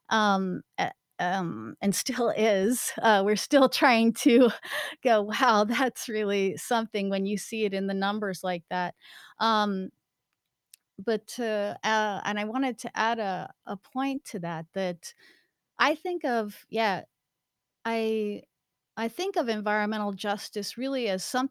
at, um and still is uh we're still trying to go wow that's really something when you see it in the numbers like that um but uh, uh and i wanted to add a a point to that that i think of yeah i i think of environmental justice really as